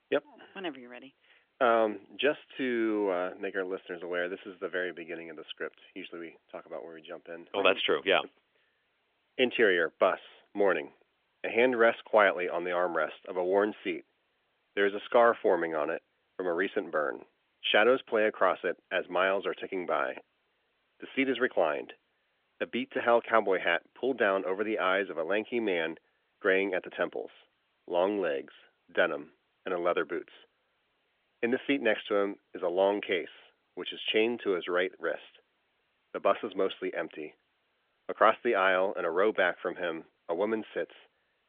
Yep. Whenever you're ready. Um, just to uh, make our listeners aware, this is the very beginning of the script. Usually we talk about where we jump in. Oh, right? that's true. Yeah. Interior bus, morning. A hand rests quietly on the armrest of a worn seat. There is a scar forming on it from a recent burn. Shadows play across it as miles are ticking by. The seat is reclined. A beat to hell cowboy hat pulled down over the eyes of a lanky man graying at the temples. Long legs denim, and a leather boots. In the seat next to him is a long case, which is chained to his right wrist. The bus is mostly empty. Across the aisle and a row back from him, a woman sits